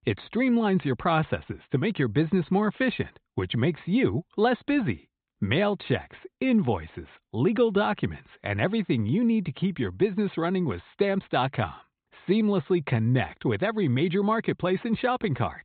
It streamlines your processes to make your business more efficient, which makes you less busy. Mail checks, invoices, legal documents, and everything you need to keep your business running with stamps.com seamlessly connect with every major marketplace and shopping